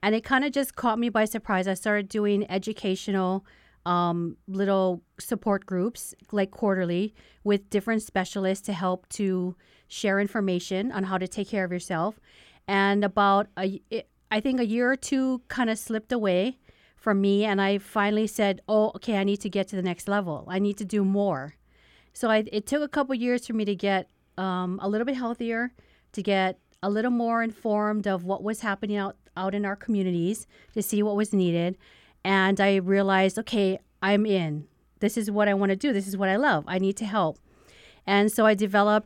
and it kind of just caught me by surprise i started doing educational um, little support groups like quarterly with different specialists to help to share information on how to take care of yourself and about a, i think a year or two kind of slipped away for me, and I finally said, "Oh, okay, I need to get to the next level. I need to do more." So I, it took a couple of years for me to get um, a little bit healthier, to get a little more informed of what was happening out, out in our communities, to see what was needed, and I realized, "Okay, I'm in. This is what I want to do. This is what I love. I need to help." And so I